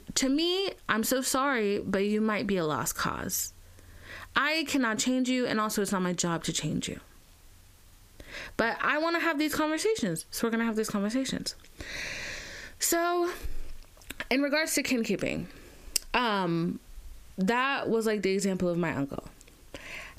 to me, I'm so sorry, but you might be a lost cause. I cannot change you, and also it's not my job to change you. But I want to have these conversations, so we're going to have these conversations. So, in regards to kin keeping, um, that was like the example of my uncle.